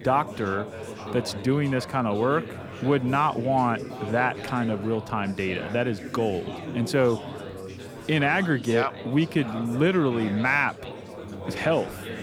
doctor that's doing this kind of work would not want that kind of real time data? That is gold. And so, in aggregate, yep. we could literally map health.